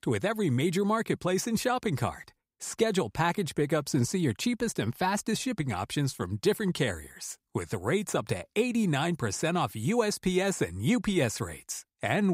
with every major marketplace and shopping cart. Schedule package pickups and see your cheapest and fastest shipping options from different carriers with rates up to 89% off USPS and UPS rates and